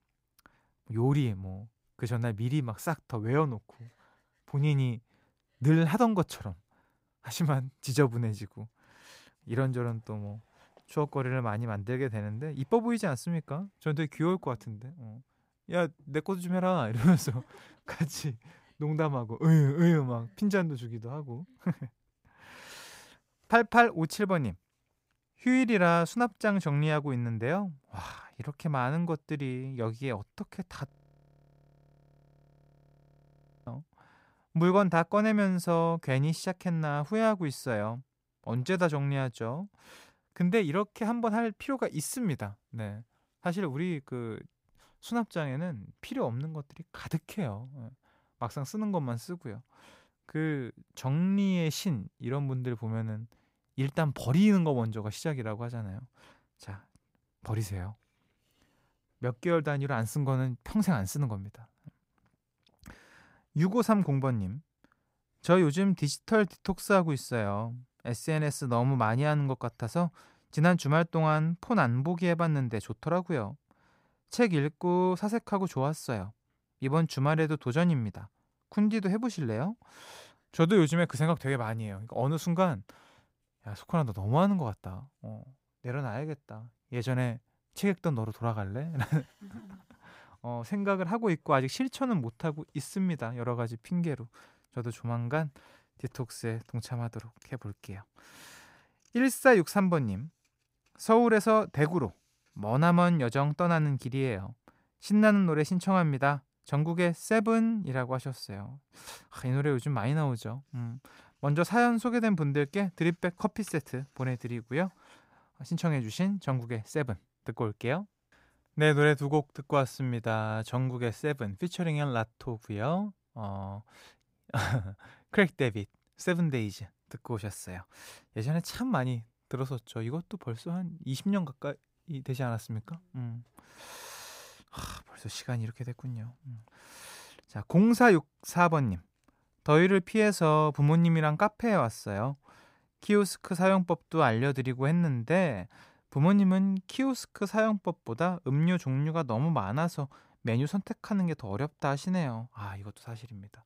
요리에 뭐그 전날 미리 막싹더 외워놓고 본인이 늘 하던 것처럼 하지만 지저분해지고 이런저런 또뭐 추억 거리를 많이 만들게 되는데 이뻐 보이지 않습니까? 저는 되게 귀여울 것 같은데. 어. 야내것도좀 해라 이러면서 같이 농담하고 으유, 으유 막 핀잔도 주기도 하고. 8857번 님 휴일이라 수납장 정리하고 있는데요. 와 이렇게 많은 것들이 여기에 어떻게 다 들어가 넣었네요. 물건 다 꺼내면서 괜히 시작했나 후회하고 있어요. 언제 다 정리하죠? 근데 이렇게 한번 할 필요가 있습니다. 네. 사실 우리 그 수납장에는 필요 없는 것들이 가득해요. 막상 쓰는 것만 쓰고요그 정리의 신 이런 분들 보면은 일단 버리는 거 먼저가 시작이라고 하잖아요 자, 버리세요 몇 개월 단위로 안쓴 거는 평생 안 쓰는 겁니다 6530번님 저 요즘 디지털 디톡스 하고 있어요 SNS 너무 많이 하는 것 같아서 지난 주말 동안 폰안 보기 해봤는데 좋더라고요 책 읽고 사색하고 좋았어요 이번 주말에도 도전입니다 쿤디도 해보실래요? 저도 요즘에 그 생각 되게 많이 해요 그러니까 어느 순간 야속코나너 너무하는 것 같다. 어, 내려놔야겠다. 예전에 체격던 너로 돌아갈래? 어, 생각을 하고 있고 아직 실천은 못하고 있습니다. 여러가지 핑계로. 저도 조만간 디톡스에 동참하도록 해볼게요. 1463번님. 서울에서 대구로. 머나먼 여정 떠나는 길이에요. 신나는 노래 신청합니다. 정국의 세븐이라고 하셨어요 아, 이 노래 요즘 많이 나오죠 음. 먼저 사연 소개된 분들께 드립백 커피세트 보내드리고요 신청해주신 정국의 세븐 듣고 올게요 네 노래 두곡 듣고 왔습니다 정국의 세븐 피처링한 라토고요 크랙데빗 어, 세븐데이즈 듣고 오셨어요 예전에 참 많이 들었었죠 이것도 벌써 한 20년 가까이 되지 않았습니까 음. 아, 벌써 시간이 이렇게 됐군요. 자, 0464번님, 더위를 피해서 부모님이랑 카페에 왔어요. 키오스크 사용법도 알려드리고 했는데 부모님은 키오스크 사용법보다 음료 종류가 너무 많아서 메뉴 선택하는 게더 어렵다 하시네요. 아, 이것도 사실입니다.